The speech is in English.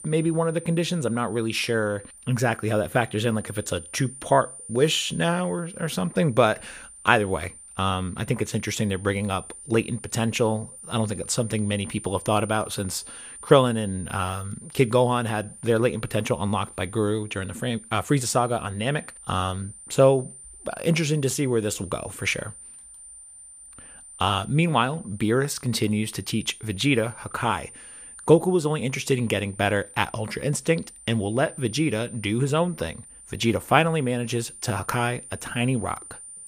maybe one of the conditions. I'm not really sure exactly how that factors in, like if it's a two part wish now or, or something, but either way, um, I think it's interesting they're bringing up latent potential. I don't think it's something many people have thought about since Krillin and um, Kid Gohan had their latent potential unlocked by Guru during the Frieza Saga on Namek. Um, so interesting to see where this will go for sure. Uh, meanwhile, Beerus continues to teach Vegeta Hakai. Goku was only interested in getting better at Ultra Instinct and will let Vegeta do his own thing. Vegeta finally manages to Hakai a tiny rock.